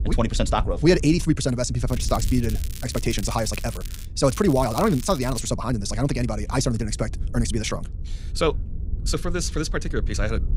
and twenty percent stock growth. We had eighty three percent of S and P five hundred stocks beated expectations, the highest like ever. So it's pretty wild. I don't even. It's not that the analysts were so behind in this. Like I don't think anybody. I certainly didn't expect earnings to be this strong. So, so for this for this particular piece, I had a